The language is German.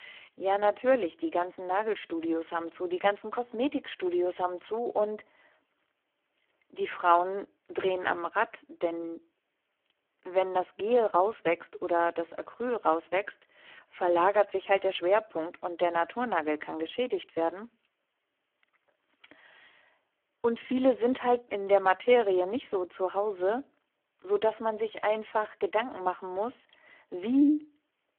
ja natürlich, die ganzen Nagelstudios haben zu, die ganzen Kosmetikstudios haben zu und die Frauen drehen am Rad, denn wenn das Gel rauswächst oder das Acryl rauswächst, verlagert sich halt der Schwerpunkt und der Naturnagel kann geschädigt werden. Und viele sind halt in der Materie nicht so zu Hause, sodass man sich einfach Gedanken machen muss, wie